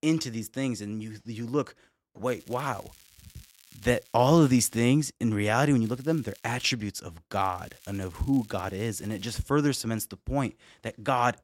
into these things and you you look, wait, wow. That all of these things, in reality, when you look at them, they're attributes of God and of who God is. And it just further cements the point that God